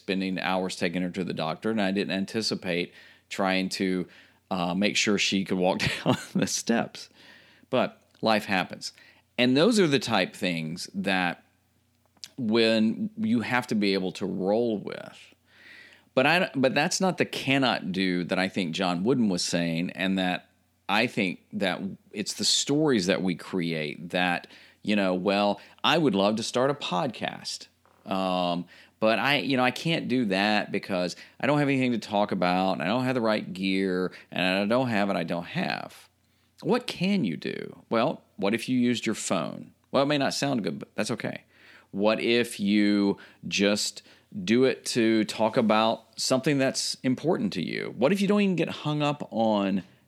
hours taking her to the doctor, and I didn't anticipate, trying to uh, make sure she could walk down the steps but life happens and those are the type things that when you have to be able to roll with but, I, but that's not the cannot do that i think john wooden was saying and that i think that it's the stories that we create that you know well i would love to start a podcast um but i you know i can't do that because i don't have anything to talk about and i don't have the right gear and i don't have it i don't have what can you do well what if you used your phone well it may not sound good but that's okay what if you just do it to talk about something that's important to you what if you don't even get hung up on